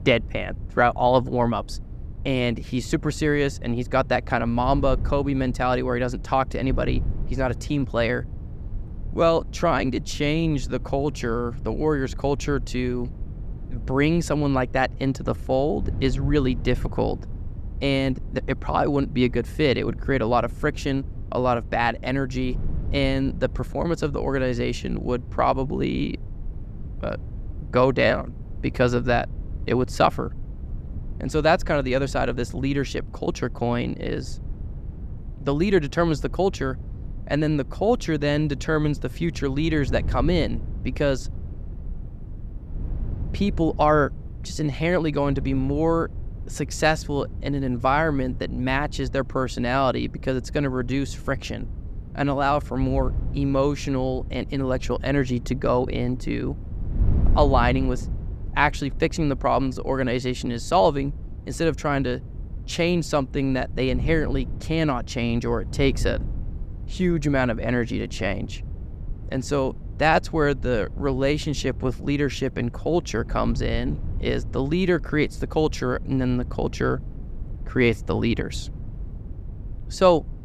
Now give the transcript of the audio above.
deadpan throughout all of warmups. And he's super serious, and he's got that kind of Mamba Kobe mentality where he doesn't talk to anybody. He's not a team player. Well, trying to change the culture, the Warriors' culture, to bring someone like that into the fold is really difficult. And it probably wouldn't be a good fit. It would create a lot of friction, a lot of bad energy and the performance of the organization would probably uh, go down because of that it would suffer. And so that's kind of the other side of this leadership culture coin is the leader determines the culture and then the culture then determines the future leaders that come in because people are just inherently going to be more successful in an environment that matches their personality because it's going to reduce friction and allow for more emotional and intellectual energy to go into aligning with actually fixing the problems the organization is solving instead of trying to change something that they inherently cannot change or it takes a huge amount of energy to change. And so that's where the relationship with leadership and culture comes in. Is the leader creates the culture and then the culture creates the leaders. So